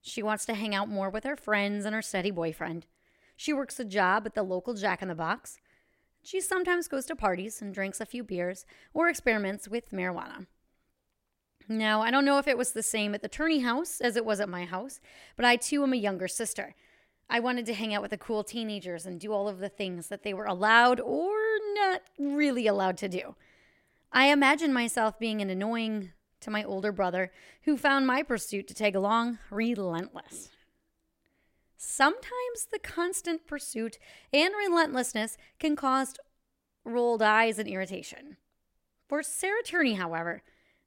She wants to hang out more with her friends and her steady boyfriend. She works a job at the local jack-in- the box. She sometimes goes to parties and drinks a few beers or experiments with marijuana. Now, I don't know if it was the same at the tourney house as it was at my house, but I too am a younger sister. I wanted to hang out with the cool teenagers and do all of the things that they were allowed or not really allowed to do. I imagine myself being an annoying... To my older brother, who found my pursuit to take along relentless. Sometimes the constant pursuit and relentlessness can cause rolled eyes and irritation. For Sarah Turney, however,